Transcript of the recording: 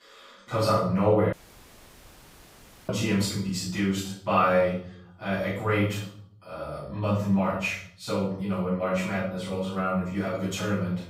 comes out of nowhere. that GMs can be seduced by a, a great uh, month in March. So, you know, when March madness rolls around, if you have a good tournament, you,